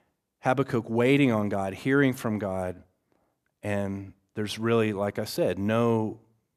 Habakkuk waiting on God, hearing from God, and there's really, like I said, no